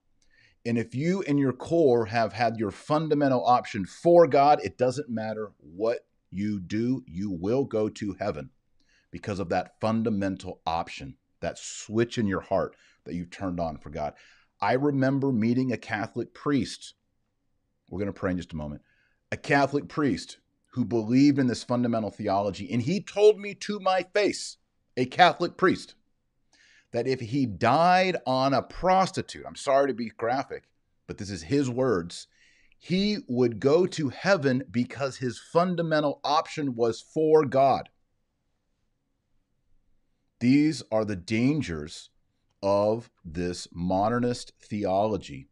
And if you in your core have had your fundamental option for God, it doesn't matter what you do, you will go to heaven because of that fundamental option, that switch in your heart. That you've turned on for God. I remember meeting a Catholic priest. We're going to pray in just a moment. A Catholic priest who believed in this fundamental theology. And he told me to my face, a Catholic priest, that if he died on a prostitute, I'm sorry to be graphic, but this is his words, he would go to heaven because his fundamental option was for God. These are the dangers. Of this modernist theology,